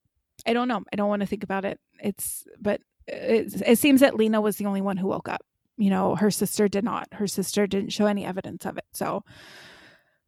I don't know. I don't want to think about it. It's, but it it seems that Lena was the only one who woke up. You know, her sister did not. Her sister didn't show any evidence of it. So,